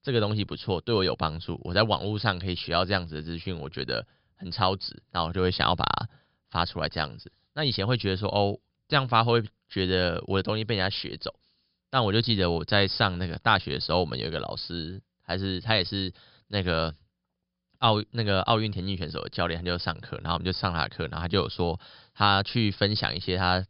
这个东西不错，对我有帮助。我在网络上可以学到这样子的资讯，我觉得很超值。然后我就会想要把它发出来这样子。那以前会觉得说哦，这样发会觉得我的东西被人家学走。但我就记得我在上那个大学的时候，我们有一个老师，还是他也是那个奥那个奥运田径选手的教练，他就上课，然后我们就上他的课，然后他就有说他去分享一些他